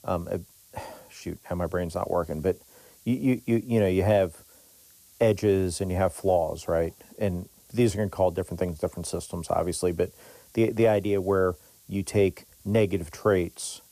um, a, shoot, how my brain's not working. But you you you, you know you have. Edges and you have flaws, right? And these are going to call different things, different systems, obviously. But the the idea where you take negative traits